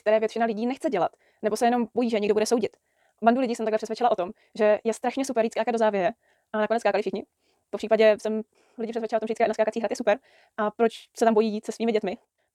většina lidí nechce dělat, nebo se jenom bojí, že někdo bude soudit. Bandu lidí jsem takhle přesvědčila o tom, že je strašně super jít skákat do závěje a nakonec skákali všichni. Po případě jsem lidi přesvědčila o tom, že jít na skákací hrad je super a proč se tam bojí jít se svými dětmi.